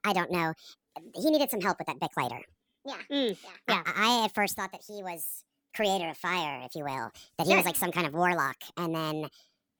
I don't know he needed some help with that bit lighter, yeah mm. yeah yeah I, I at first thought that he was creator of fire, if you will, that sure. he was yeah. like some kind of warlock, and then